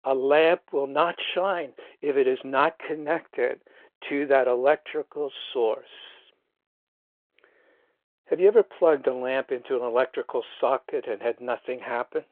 A lamp will not shine if it is not connected to that electrical source. Have you ever plugged a lamp into an electrical socket and had nothing happen?